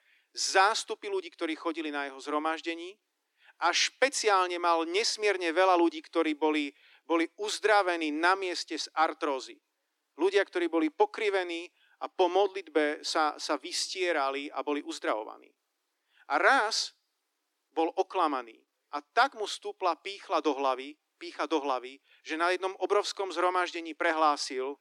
zástupy ľudí, ktorí chodili na jeho zhromaždení a špeciálne mal nesmierne veľa ľudí, ktorí boli, boli uzdravení na mieste z artrózy. Ľudia, ktorí boli pokrivení a po modlitbe sa, sa vystierali a boli uzdravovaní. A raz bol oklamaný a tak mu stúpla do hlavy, pícha do hlavy, že na jednom obrovskom zhromaždení prehlásil,